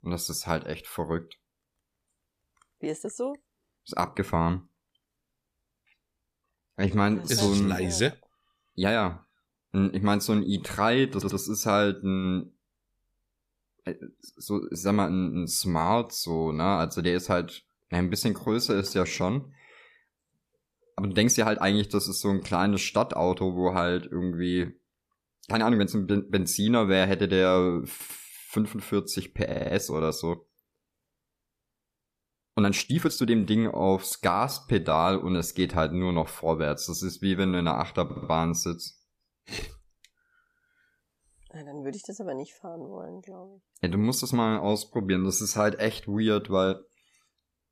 und das ist halt echt verrückt wie ist das so ist abgefahren ich meine so ein leise ja ja und ich meine so ein i3 das ist halt ein, so sag mal ein, ein Smart so ne also der ist halt ein bisschen größer ist ja schon aber du denkst ja halt eigentlich, dass es so ein kleines Stadtauto, wo halt irgendwie. Keine Ahnung, wenn es ein Benziner wäre, hätte der 45 PS oder so. Und dann stiefelst du dem Ding aufs Gaspedal und es geht halt nur noch vorwärts. Das ist wie wenn du in einer Achterbahn sitzt. Ja, dann würde ich das aber nicht fahren wollen, glaube ich. Ja, du musst das mal ausprobieren. Das ist halt echt weird, weil.